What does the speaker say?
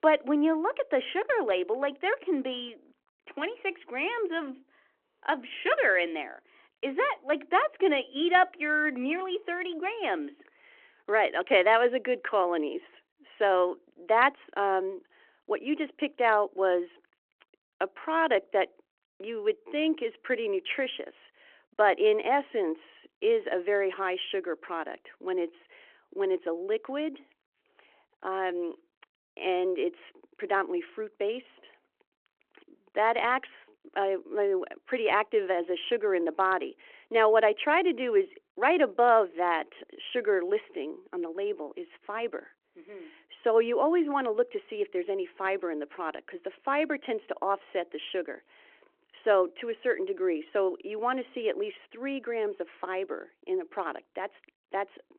but when you look at the sugar label like there can be 26 grams of of sugar in there is that like that's gonna eat up your nearly 30 grams right okay that was a good colonies so that's um, what you just picked out was a product that you would think is pretty nutritious but in essence is a very high sugar product when it's when it's a liquid um, and it's predominantly fruit based that acts uh, pretty active as a sugar in the body. Now, what I try to do is right above that sugar listing on the label is fiber. Mm-hmm. So you always want to look to see if there's any fiber in the product because the fiber tends to offset the sugar, so to a certain degree. so you want to see at least three grams of fiber in the product that's that's